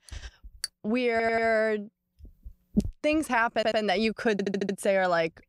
weird things happen that you could say are like